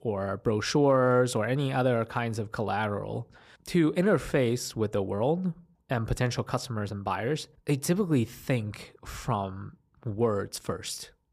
or brochures or any other kinds of collateral to interface with the world and potential customers and buyers, they typically think from words first.